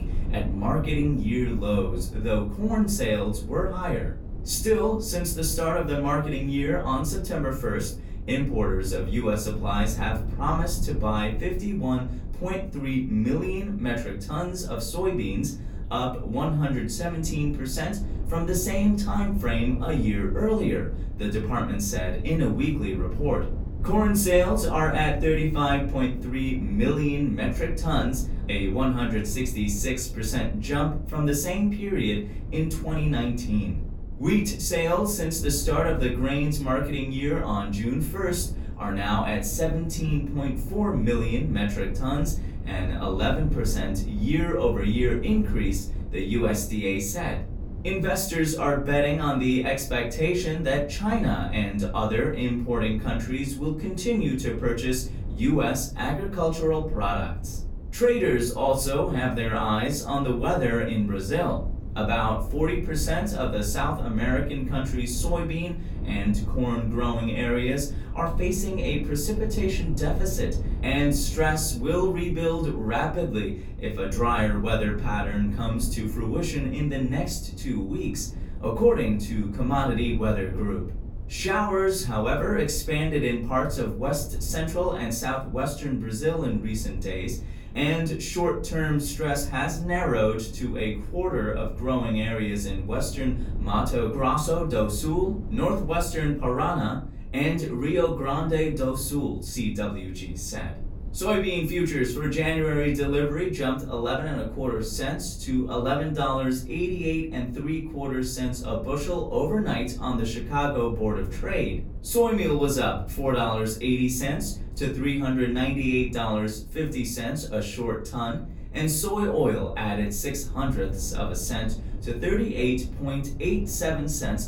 at marketing year lows, though corn sales were higher. Still, since the start of the marketing year on September 1st, importers of US supplies have promised to buy 51.3 million metric tons of soybeans, up 117% from the same time frame a year earlier, the department said in a weekly report. Corn sales are at 35.3 million metric tons, a 166% jump from the same period in 2019. Wheat sales since the start of the grains marketing year on June 1st are now at 17.4 million metric tons, an 11% year over year increase, the USDA said. Investors are betting on the expectation that China and other importing countries will continue to purchase U.S. agricultural products. Traders also have their eyes on the weather in Brazil. About 40 percent of the South American country's soybean and corn growing areas are facing a precipitation deficit, and stress will rebuild rapidly if a drier weather pattern comes to fruition in the next two weeks, according to Commodity Weather Group. Showers, however, expanded in parts of west central and southwestern Brazil in recent days, and short term stress has narrowed to a quarter of growing areas in western Mato Grosso do Sul, northwestern Parana, and Rio Grande do Sul, CWG said. Soybean futures for January delivery jumped 11 and a to $11.88 and three cents a bushel overnight on the Chicago Board of Trade. Soymeal was up $4.80 to $398.50 a short ton, and soy oil added six hundredths of a cent to 38.87 cents